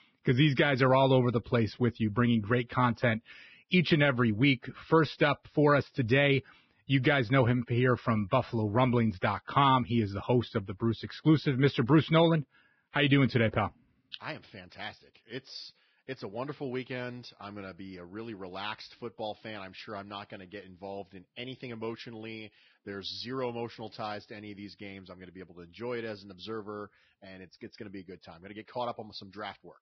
these guys are all over the place with you, bringing great content each and every week. First up for us today, you guys know him here from buffalorumblings.com he is the host of the bruce exclusive mr bruce nolan how you doing today pal i am fantastic it's it's a wonderful weekend i'm going to be a really relaxed football fan i'm sure i'm not going to get involved in anything emotionally there's zero emotional ties to any of these games i'm going to be able to enjoy it as an observer and it's, it's going to be a good time i'm going to get caught up on some draft